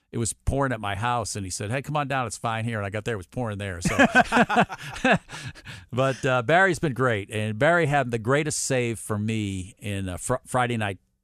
it was pouring at my house, and he said, "Hey, come on down, it's fine here." And I got there, it was pouring there. So, but uh, Barry's been great, and Barry had the greatest save for me in uh, fr- Friday night